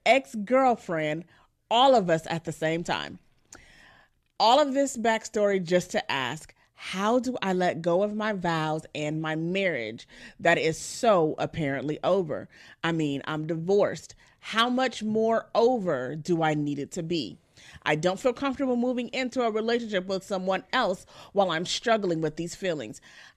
ex girlfriend, all of us at the same time. All of this backstory just to ask how do I let go of my vows and my marriage that is so apparently over? I mean, I'm divorced. How much more over do I need it to be? I don't feel comfortable moving into a relationship with someone else while I'm struggling with these feelings.